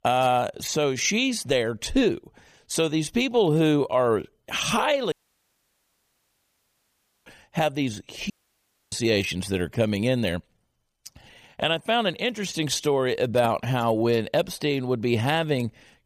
so she's there too. So these people who are highly have these huge associations that are coming in there. And I found an interesting story about how when Epstein would be having